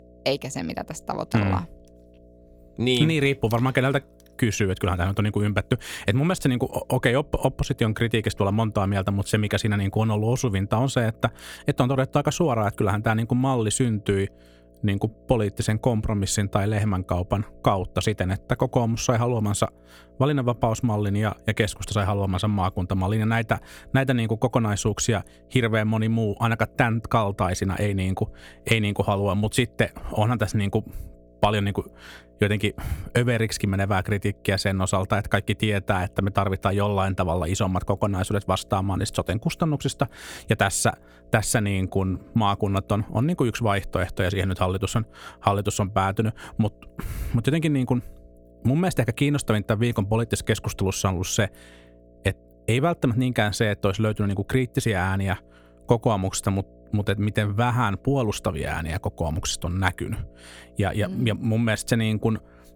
eikä se, mitä tässä tavoitellaan. Mm. Niin. niin, riippuu varmaan keneltä kysyy, että kyllähän tämä on niin ympätty. Et mun mielestä se, okei, okay, opposition kritiikistä montaa mieltä, mutta se, mikä siinä on ollut osuvinta, on se, että, on todettu aika suoraan, että kyllähän tämä malli syntyi poliittisen kompromissin tai lehmänkaupan kautta siten, että kokoomus sai haluamansa valinnanvapausmallin ja, ja keskusta sai haluamansa maakuntamallin. Ja näitä, näitä kokonaisuuksia hirveän moni muu, ainakaan tämän kaltaisina, ei, niin kuin, ei niin kuin halua, mutta sitten onhan tässä niin kuin paljon niin kuin jotenkin överikskin menevää kritiikkiä sen osalta, että kaikki tietää, että me tarvitaan jollain tavalla isommat kokonaisuudet vastaamaan niistä soten kustannuksista. Ja tässä, tässä niin kun maakunnat on, on niin kun yksi vaihtoehto ja siihen nyt hallitus on, hallitus on päätynyt. Mutta mut jotenkin niin kun, mun mielestä ehkä kiinnostavin tämän viikon poliittisessa keskustelussa on ollut se, että ei välttämättä niinkään se, että olisi löytynyt niin kriittisiä ääniä kokoamuksesta, mutta mutta miten vähän puolustavia ääniä kokoomuksesta on näkynyt. Ja, ja, mm. ja mun mielestä se niin kun